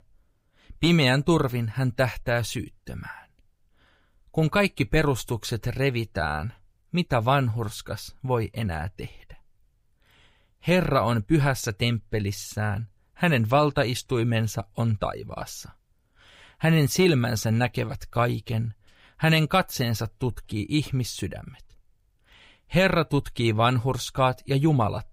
Pimeän turvin hän tähtää syyttämään. Kun kaikki perustukset revitään, mitä vanhurskas voi enää tehdä? Herra on pyhässä temppelissään, hänen valtaistuimensa on taivaassa. Hänen silmänsä näkevät kaiken, hänen katseensa tutkii ihmissydämet. Herra tutkii vanhurskaat ja